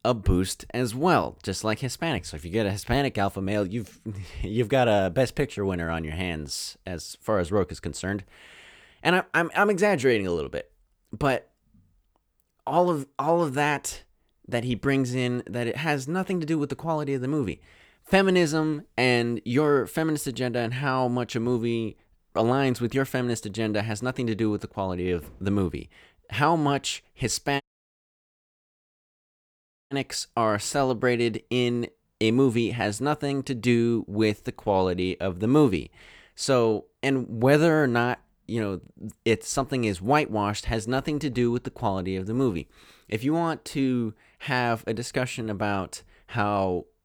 a boost as well, just like Hispanics. So if you get a Hispanic alpha male, you've you've got a best picture winner on your hands, as far as Roke is concerned. And am I'm, I'm exaggerating a little bit but all of all of that that he brings in that it has nothing to do with the quality of the movie feminism and your feminist agenda and how much a movie aligns with your feminist agenda has nothing to do with the quality of the movie how much Hispanics are celebrated in a movie has nothing to do with the quality of the movie so and whether or not you know, it's something is whitewashed has nothing to do with the quality of the movie. If you want to have a discussion about how